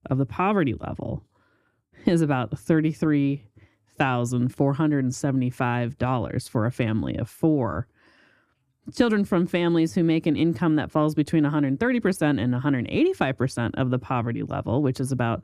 of the poverty level is about $33,475 for a family of four. Children from families who make an income that falls between 130% and 185% of the poverty level, which is about